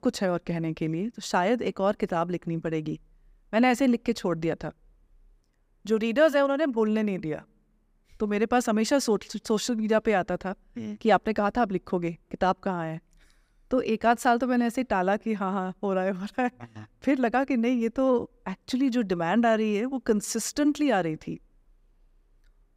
कुछ है और कहने के लिए तो शायद एक और किताब लिखनी पड़ेगी मैंने ऐसे लिख के छोड़ दिया था जो रीडर्स है उन्होंने बोलने नहीं दिया तो मेरे पास हमेशा सोशल मीडिया पे आता था कि आपने कहा था आप लिखोगे किताब कहाँ है तो एक आध साल तो मैंने ऐसे टाला कि हाँ हाँ हो रहा है फिर लगा कि नहीं ये तो एक्चुअली जो डिमांड आ रही है वो कंसिस्टेंटली आ रही थी